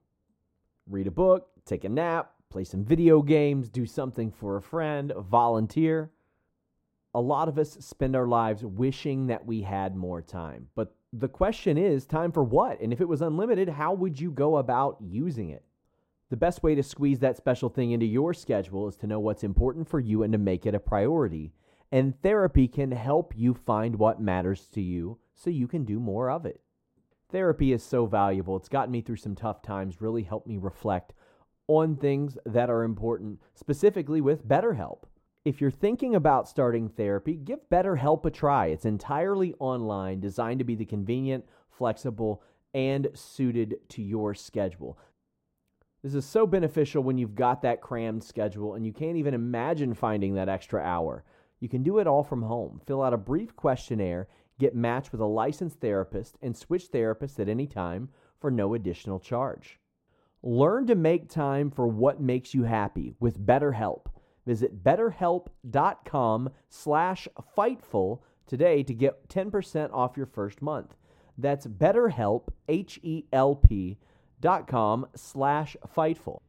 Read a book, take a nap, play some video games, do something for a friend, volunteer. A lot of us spend our lives wishing that we had more time, but the question is, time for what? And if it was unlimited, how would you go about using it? The best way to squeeze that special thing into your schedule is to know what's important for you and to make it a priority. And therapy can help you find what matters to you so you can do more of it. Therapy is so valuable. It's gotten me through some tough times, really helped me reflect on things that are important, specifically with BetterHelp. If you're thinking about starting therapy, give BetterHelp a try. It's entirely online, designed to be the convenient, flexible, and suited to your schedule. This is so beneficial when you've got that crammed schedule and you can't even imagine finding that extra hour. You can do it all from home. Fill out a brief questionnaire, get matched with a licensed therapist, and switch therapists at any time for no additional charge. Learn to make time for what makes you happy with BetterHelp visit betterhelp.com slash fightful today to get 10% off your first month that's betterhelp com slash fightful